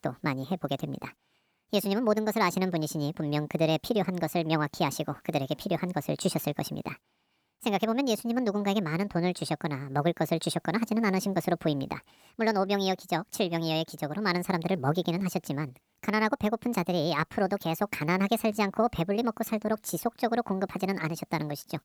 많이 해보게 됩니다. 예수님은 모든 것을 아시는 분이시니 분명 그들의 필요한 것을 명확히 아시고 그들에게 필요한 것을 주셨을 것입니다. 생각해 보면 예수님은 누군가에게 많은 돈을 주셨거나 먹을 것을 주셨거나 하지는 않으신 것으로 보입니다. 물론 5병이어 기적, 7병이어의 기적으로 많은 사람들을 먹이기는 하셨지만, 가난하고 배고픈 자들이 앞으로도 계속 가난하게 살지 않고 배불리 먹고 살도록 지속적으로 공급하지는 않으셨다는 것이죠.